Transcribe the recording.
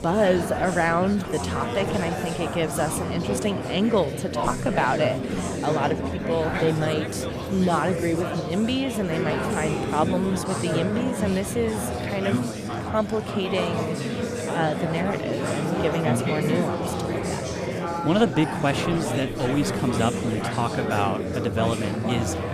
buzz around the topic. And I think it gives us an interesting angle to talk about it. A lot of people, they might not agree with NIMBYs and they might find problems with the yimbies, And this is kind of complicating uh, the narrative and giving us more nuance to look at. One of the big questions that always comes up when we talk about a development is